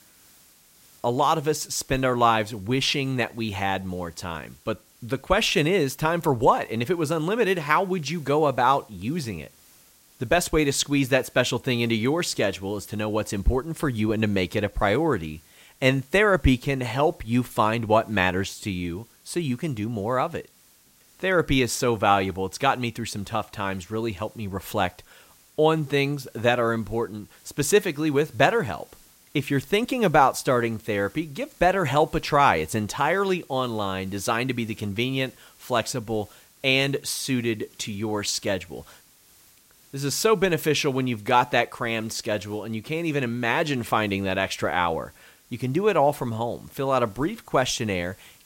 A lot of us spend our lives wishing that we had more time. But the question is time for what? And if it was unlimited, how would you go about using it? The best way to squeeze that special thing into your schedule is to know what's important for you and to make it a priority. And therapy can help you find what matters to you so you can do more of it. Therapy is so valuable. It's gotten me through some tough times, really helped me reflect on things that are important, specifically with BetterHelp. If you're thinking about starting therapy, give BetterHelp a try. It's entirely online, designed to be the convenient, flexible, and suited to your schedule. This is so beneficial when you've got that crammed schedule and you can't even imagine finding that extra hour you can do it all from home fill out a brief questionnaire